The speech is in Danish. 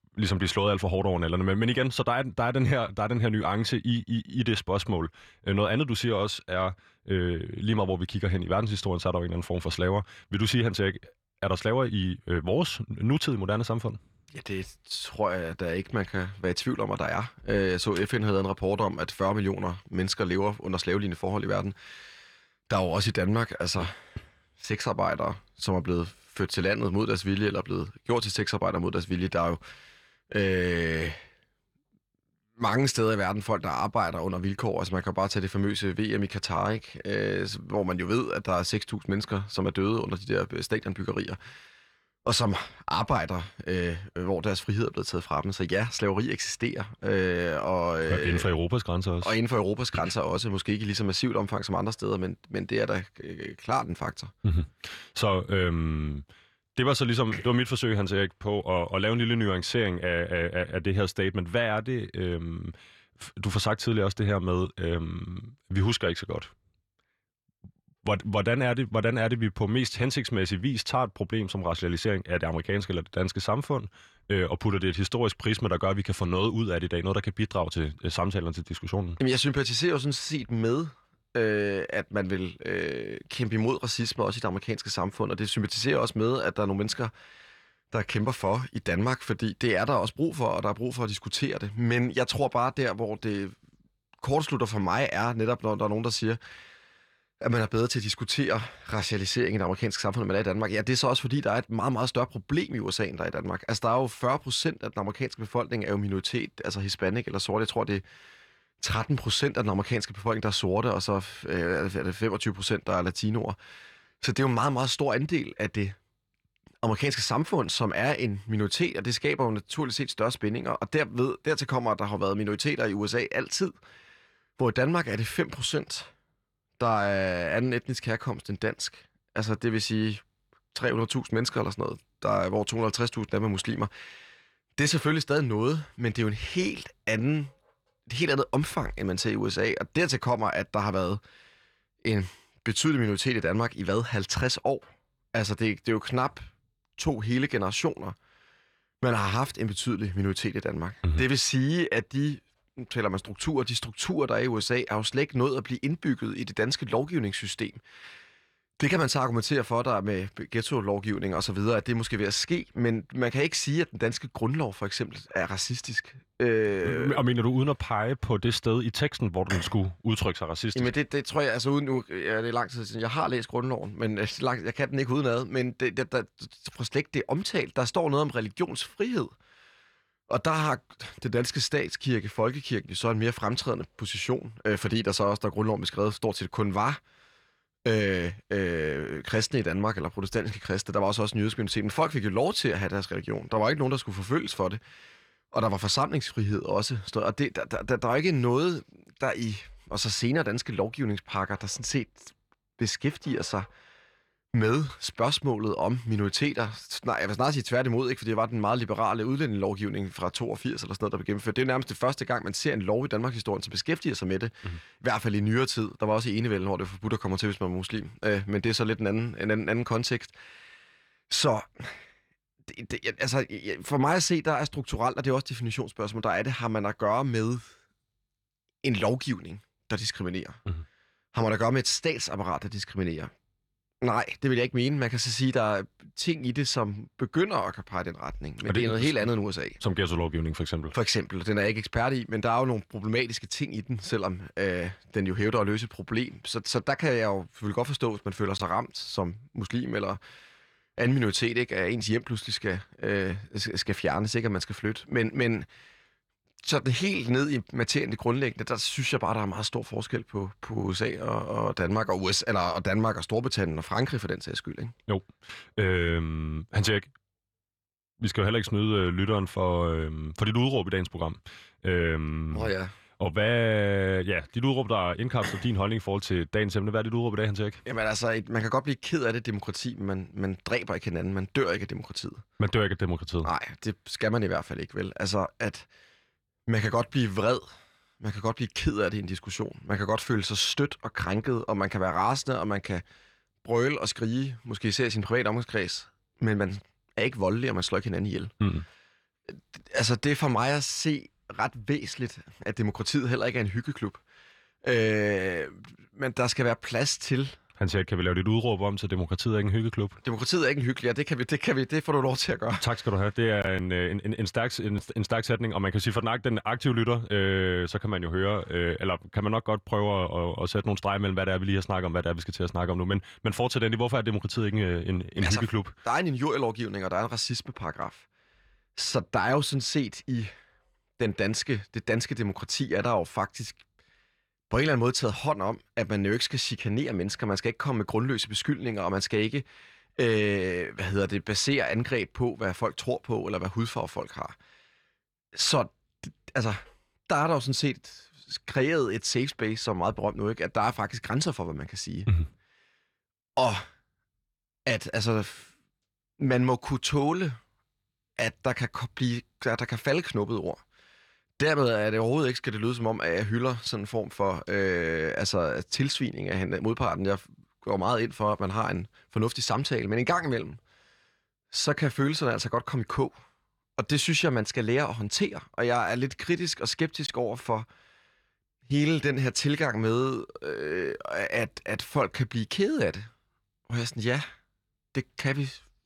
øh, ligesom blive slået alt for hårdt over en Men igen, så der er, der, er den her, der er den her nuance i, i, i det spørgsmål. Øh, noget andet, du siger også, er, øh, lige meget hvor vi kigger hen i verdenshistorien, så er der jo en eller anden form for slaver. Vil du sige, han Erik, er der slaver i øh, vores nutidige moderne samfund? Ja, det tror jeg da ikke, er, man kan være i tvivl om, at der er. Jeg så FN havde en rapport om, at 40 millioner mennesker lever under slavelignende forhold i verden. Der er jo også i Danmark, altså sexarbejdere, som er blevet født til landet mod deres vilje, eller er blevet gjort til sexarbejdere mod deres vilje. Der er jo øh, mange steder i verden folk, der arbejder under vilkår. Altså man kan bare tage det famøse VM i Katarik, øh, hvor man jo ved, at der er 6.000 mennesker, som er døde under de der stadionbyggerier og som arbejder, øh, hvor deres frihed er blevet taget fra dem. Så ja, slaveri eksisterer. Øh, og, øh, og inden for Europas grænser også. Og inden for Europas grænser også. Måske ikke i ligesom så massivt omfang som andre steder, men, men det er da klart en faktor. Mm-hmm. Så øh, det var så ligesom, det var mit forsøg, Hans Erik, på at, at lave en lille nuancering af, af, af det her statement. Hvad er det, øh, du får sagt tidligere også det her med, øh, vi husker ikke så godt. Hvordan er, det, hvordan er det, vi på mest hensigtsmæssig vis tager et problem som racialisering af det amerikanske eller det danske samfund, og putter det et historisk prisme, der gør, at vi kan få noget ud af det i dag, noget, der kan bidrage til samtalen til diskussionen? Jeg sympatiserer sådan set med, at man vil kæmpe imod racisme også i det amerikanske samfund, og det sympatiserer også med, at der er nogle mennesker, der kæmper for i Danmark, fordi det er der også brug for, og der er brug for at diskutere det. Men jeg tror bare, der, hvor det kortslutter for mig, er netop, når der er nogen, der siger, at man er bedre til at diskutere racialisering i det amerikanske samfund, end man er i Danmark. Ja, det er så også fordi, der er et meget, meget større problem i USA, end der er i Danmark. Altså, der er jo 40 procent af den amerikanske befolkning er jo minoritet, altså hispanik eller sort. Jeg tror, det er 13 procent af den amerikanske befolkning, der er sorte, og så er det 25 procent, der er latinoer. Så det er jo en meget, meget stor andel af det amerikanske samfund, som er en minoritet, og det skaber jo naturligvis set større spændinger. Og derved, dertil kommer, at der har været minoriteter i USA altid, hvor i Danmark er det 5 procent der er anden etnisk herkomst end dansk. Altså, det vil sige 300.000 mennesker eller sådan noget. Der er over 250.000 er er muslimer. Det er selvfølgelig stadig noget, men det er jo en helt anden... Et helt andet omfang, end man ser i USA. Og dertil kommer, at der har været en betydelig minoritet i Danmark i hvad? 50 år? Altså, det er, det er jo knap to hele generationer, man har haft en betydelig minoritet i Danmark. Mm-hmm. Det vil sige, at de... Nu taler man struktur, og de strukturer, der er i USA, er jo slet ikke noget at blive indbygget i det danske lovgivningssystem. Det kan man så argumentere for der med ghetto-lovgivning og så videre, at det er måske vil at ske, men man kan ikke sige, at den danske grundlov for eksempel er racistisk. Øh... Men, og mener du uden at pege på det sted i teksten, hvor den skulle udtrykke sig racistisk? Jamen det, det tror jeg, altså uden at... Ja, jeg har læst grundloven, men altså, langt, jeg kan den ikke uden noget, Men det, der, der slet ikke, det er slet det omtalt. Der står noget om religionsfrihed. Og der har den danske statskirke, folkekirken, så en mere fremtrædende position, øh, fordi der så også, der grundloven vi skrev, stort set kun var øh, øh, kristne i Danmark, eller protestantiske kristne. Der var også, også en jødisk militæ, men folk fik jo lov til at have deres religion. Der var ikke nogen, der skulle forfølges for det. Og der var forsamlingsfrihed også. Så, og det, der, der, der, der var ikke noget, der i og så senere danske lovgivningspakker, der sådan set beskæftiger sig med spørgsmålet om minoriteter. Nej, jeg vil snart sige tværtimod, ikke fordi det var den meget liberale udlændingslovgivning fra 82 eller sådan noget, der blev genført. Det er nærmest det første gang, man ser en lov i Danmarks historie, som beskæftiger sig med det, mm-hmm. i hvert fald i nyere tid. Der var også i enevælden, hvor det var forbudt at komme til, hvis man var muslim. Øh, men det er så lidt en anden, en anden, anden kontekst. Så det, det, altså for mig at se, der er strukturelt, og det er også definitionsspørgsmål. der er det, har man at gøre med en lovgivning, der diskriminerer? Mm-hmm. Har man at gøre med et statsapparat, der diskriminerer Nej, det vil jeg ikke mene. Man kan så sige, at der er ting i det, som begynder at kapere i den retning, men Og det, det er noget helt andet end USA. Som gæst for eksempel? For eksempel. Den er jeg ikke ekspert i, men der er jo nogle problematiske ting i den, selvom øh, den jo hævder at løse et problem. Så, så der kan jeg jo jeg godt forstå, hvis man føler sig ramt som muslim eller anden minoritet, ikke? at ens hjem pludselig skal, øh, skal fjernes, ikke at man skal flytte. Men... men så helt ned i materien i grundlæggende, der synes jeg bare, at der er meget stor forskel på, på USA og, og, Danmark og USA, eller og Danmark og Storbritannien og Frankrig for den sags skyld, ikke? Jo. Øhm, han ikke. Vi skal jo heller ikke smide lytteren for, det øhm, for dit udråb i dagens program. Øhm, oh, ja. Og hvad, ja, dit udråb, der indkapsler din holdning i forhold til dagens emne, hvad er dit udråb i dag, Hans-Erik? Jamen altså, man kan godt blive ked af det demokrati, men man, man, dræber ikke hinanden, man dør ikke af demokratiet. Man dør ikke af demokratiet? Nej, det skal man i hvert fald ikke, vel? Altså, at, man kan godt blive vred. Man kan godt blive ked af det i en diskussion. Man kan godt føle sig stødt og krænket, og man kan være rasende, og man kan brøle og skrige, måske især i sin private omgangskreds. Men man er ikke voldelig, og man slår ikke hinanden ihjel. Mm. Altså, det er for mig at se ret væsentligt, at demokratiet heller ikke er en hyggeklub. Øh, men der skal være plads til, han siger, at kan vi lave et udråb om, at demokratiet er ikke en hyggeklub? Demokratiet er ikke en hyggelig. ja, det, kan vi, det, kan vi, det får du lov til at gøre. Tak skal du have. Det er en, en, en, en, stærk, en, en stærk sætning, og man kan sige, for den, den aktive lytter, øh, så kan man jo høre, øh, eller kan man nok godt prøve at, at sætte nogle streger mellem, hvad det er, vi lige har snakket om, hvad det er, vi skal til at snakke om nu. Men, men fortsæt endelig, hvorfor er demokratiet ikke en, en, en altså, hyggeklub? Der er en juniorilovergivning, og der er en racisme Så der er jo sådan set i den danske, det danske demokrati, er der jo faktisk på en eller anden måde taget hånd om, at man jo ikke skal chikanere mennesker, man skal ikke komme med grundløse beskyldninger, og man skal ikke øh, hvad hedder det, basere angreb på, hvad folk tror på, eller hvad hudfarve folk har. Så altså, der er der jo sådan set skrevet et safe space, som er meget berømt nu, at der er faktisk grænser for, hvad man kan sige. Mm-hmm. Og at altså, man må kunne tåle, at der kan, blive, at der kan falde knuppet ord. Dermed er det overhovedet ikke skal det lyde som om, at jeg hylder sådan en form for øh, altså, tilsvining af hende. modparten. Jeg går meget ind for, at man har en fornuftig samtale. Men en gang imellem, så kan følelserne altså godt komme i kog. Og det synes jeg, man skal lære at håndtere. Og jeg er lidt kritisk og skeptisk over for hele den her tilgang med, øh, at at folk kan blive ked af det. Og jeg er sådan, ja, det kan vi